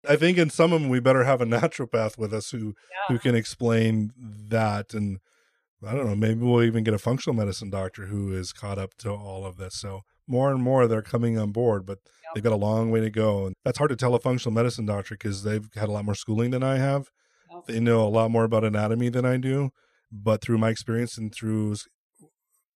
i think in some of them we better have a naturopath with us who yeah. who can explain that and i don't know maybe we'll even get a functional medicine doctor who is caught up to all of this so more and more they're coming on board but yep. they've got a long way to go and that's hard to tell a functional medicine doctor because they've had a lot more schooling than i have yep. they know a lot more about anatomy than i do but through my experience and through